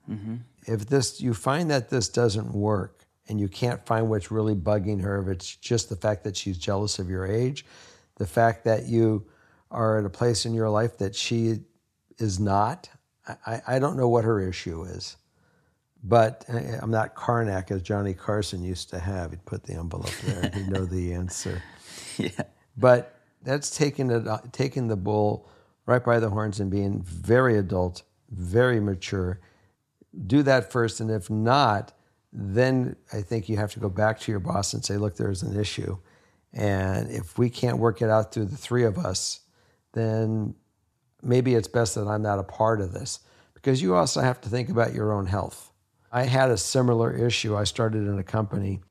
If this you find that this doesn't work and you can't find what's really bugging her, if it's just the fact that she's jealous of your age, the fact that you are at a place in your life that she is not—I I don't know what her issue is. But I'm not Karnak as Johnny Carson used to have. He'd put the envelope there. He'd know the answer. Yeah. But that's taking it, taking the bull right by the horns and being very adult very mature do that first and if not then i think you have to go back to your boss and say look there's an issue and if we can't work it out through the three of us then maybe it's best that i'm not a part of this because you also have to think about your own health i had a similar issue i started in a company